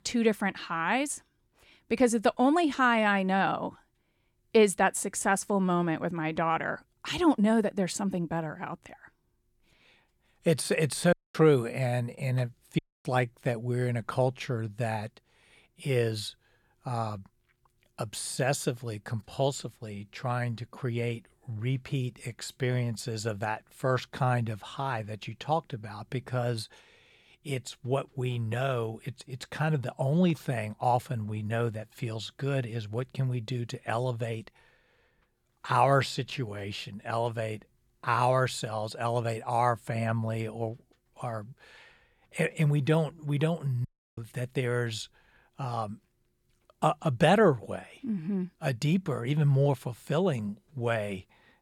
two different highs because if the only high I know is that successful moment with my daughter, I don't know that there's something better out there. It's, it's so true and, and it feels like that we're in a culture that is uh, obsessively compulsively trying to create repeat experiences of that first kind of high that you talked about because it's what we know it's, it's kind of the only thing often we know that feels good is what can we do to elevate our situation elevate Ourselves elevate our family, or our, and we don't we don't know that there's um, a, a better way, mm-hmm. a deeper, even more fulfilling way